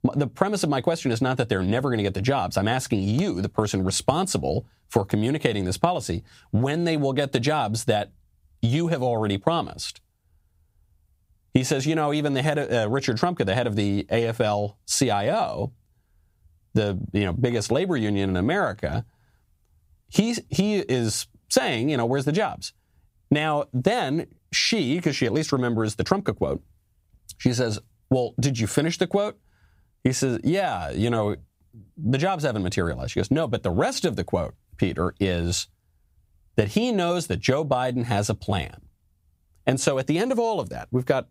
M- the premise of my question is not that they're never going to get the jobs. I'm asking you, the person responsible for communicating this policy, when they will get the jobs that you have already promised. He says, you know, even the head of uh, Richard Trumka, the head of the AFL-CIO, the, you know, biggest labor union in America, he he is saying, you know, where's the jobs? Now, then she because she at least remembers the trumpka quote she says well did you finish the quote he says yeah you know the jobs haven't materialized she goes no but the rest of the quote peter is that he knows that joe biden has a plan and so at the end of all of that we've got